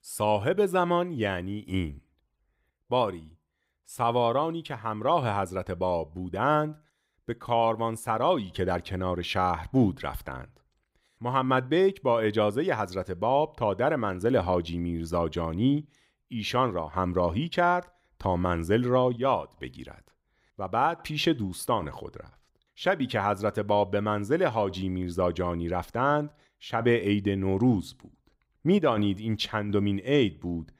صاحب زمان یعنی این باری سوارانی که همراه حضرت باب بودند به کاروان سرایی که در کنار شهر بود رفتند. محمد بیک با اجازه حضرت باب تا در منزل حاجی میرزا جانی ایشان را همراهی کرد تا منزل را یاد بگیرد و بعد پیش دوستان خود رفت. شبی که حضرت باب به منزل حاجی میرزا جانی رفتند شب عید نوروز بود. میدانید این چندمین عید بود